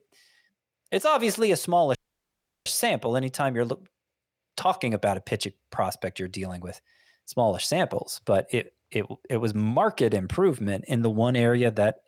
it's obviously a smallish sample. Anytime you're look, talking about a pitching prospect, you're dealing with smallish samples. But it, it, it was market improvement in the one area that